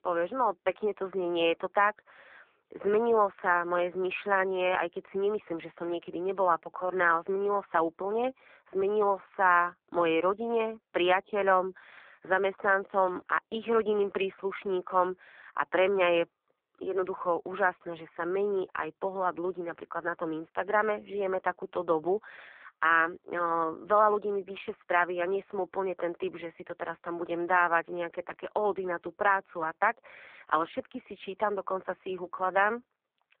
povieš, no pekne to znie, nie je to tak. Zmenilo sa moje zmyšľanie, aj keď si nemyslím, že som niekedy nebola pokorná, ale zmenilo sa úplne. Zmenilo sa mojej rodine, priateľom, zamestnancom a ich rodinným príslušníkom a pre mňa je... Jednoducho úžasné, že sa mení aj pohľad ľudí napríklad na tom Instagrame. Žijeme takúto dobu a o, veľa ľudí mi píše správy. Ja nie som úplne ten typ, že si to teraz tam budem dávať nejaké také oddy na tú prácu a tak, ale všetky si čítam, dokonca si ich ukladám